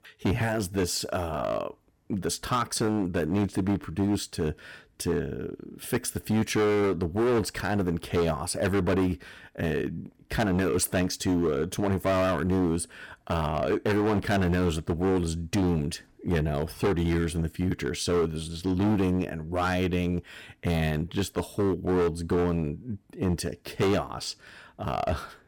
He has this uh this toxin that needs to be produced to. To fix the future, the world's kind of in chaos. Everybody uh, kind of knows, thanks to twenty-four uh, hour news. Uh, everyone kind of knows that the world is doomed. You know, thirty years in the future. So there's this looting and rioting, and just the whole world's going into chaos. Uh,